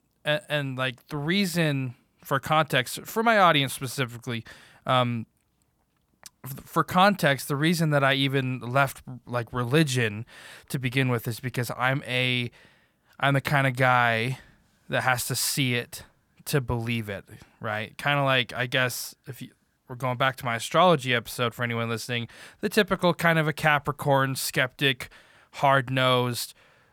and, and like the reason for context for my audience specifically, um for context the reason that i even left like religion to begin with is because i'm a i'm the kind of guy that has to see it to believe it right kind of like i guess if you, we're going back to my astrology episode for anyone listening the typical kind of a capricorn skeptic hard-nosed